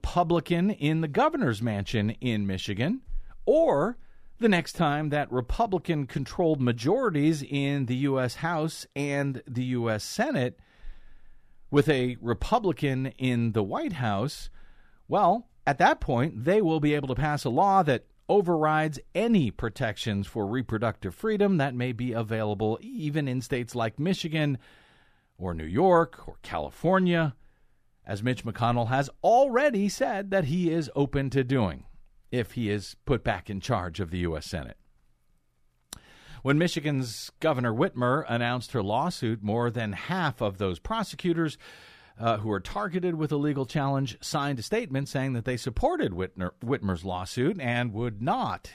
in the governor's mansion in Michigan, or the next time that Republican controlled majorities in the U.S. House and the U.S. Senate with a Republican in the White House, well, at that point, they will be able to pass a law that overrides any protections for reproductive freedom that may be available even in states like Michigan. Or New York or California, as Mitch McConnell has already said that he is open to doing if he is put back in charge of the U.S. Senate. When Michigan's Governor Whitmer announced her lawsuit, more than half of those prosecutors. Uh, who are targeted with a legal challenge signed a statement saying that they supported Whitmer, Whitmer's lawsuit and would not